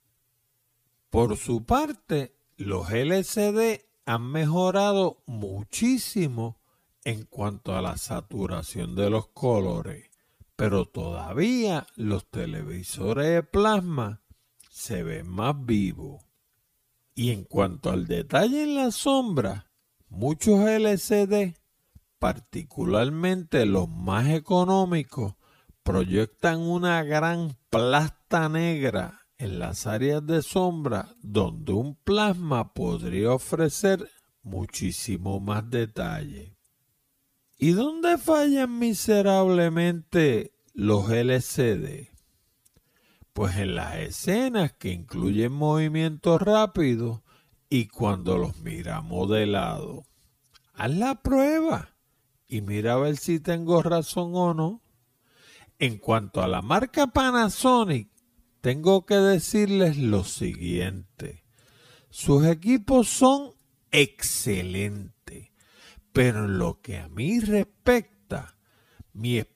Por su parte, los LCD han mejorado muchísimo en cuanto a la saturación de los colores pero todavía los televisores de plasma se ven más vivos y en cuanto al detalle en la sombra muchos LCD, particularmente los más económicos, proyectan una gran plasta negra en las áreas de sombra donde un plasma podría ofrecer muchísimo más detalle ¿y dónde fallan miserablemente los LCD? pues en las escenas que incluyen movimientos rápidos y cuando los miramos de lado haz la prueba y mira a ver si tengo razón o no en cuanto a la marca Panasonic, tengo que decirles lo siguiente. Sus equipos son excelentes, pero en lo que a mí respecta, mi